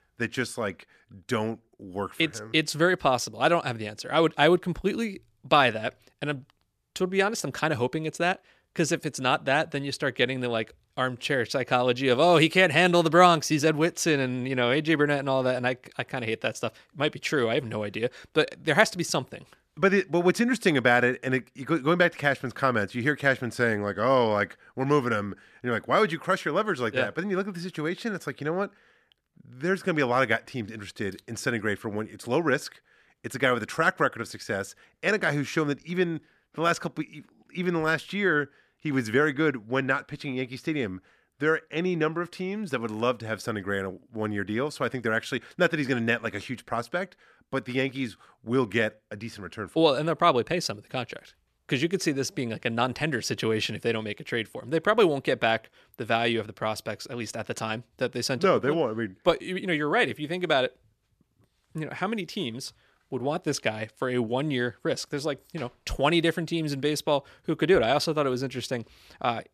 That just like don't work for it's, him. It's very possible. I don't have the answer. I would I would completely buy that. And I'm, to be honest, I'm kind of hoping it's that. Because if it's not that, then you start getting the like armchair psychology of oh he can't handle the Bronx. He's Ed Whitson and you know AJ Burnett and all that. And I, I kind of hate that stuff. It might be true. I have no idea. But there has to be something. But it, but what's interesting about it and it, going back to Cashman's comments, you hear Cashman saying like oh like we're moving him. And you're like why would you crush your leverage like yeah. that? But then you look at the situation. It's like you know what. There's going to be a lot of teams interested in Sonny Gray for one. It's low risk. It's a guy with a track record of success and a guy who's shown that even the last couple, even the last year, he was very good when not pitching at Yankee Stadium. There are any number of teams that would love to have Sonny Gray on a one year deal. So I think they're actually not that he's going to net like a huge prospect, but the Yankees will get a decent return for Well, and they'll probably pay some of the contract. Because you could see this being like a non-tender situation if they don't make a trade for him, they probably won't get back the value of the prospects at least at the time that they sent. No, them. they won't. I mean, but you know, you're right. If you think about it, you know, how many teams would want this guy for a one year risk? There's like you know, 20 different teams in baseball who could do it. I also thought it was interesting. Uh,